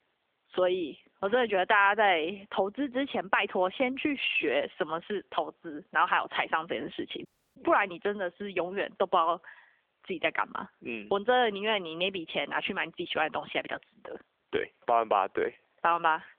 。嗯，所以我真的觉得大家在投资之前，拜托先去学什么是投资，然后还有财商这件事情，不然你真的是永远都不知道自己在干嘛。嗯，我真的宁愿你那笔钱拿去买你自己喜欢的东西，还比较值得。对，八万八，对、啊，八万八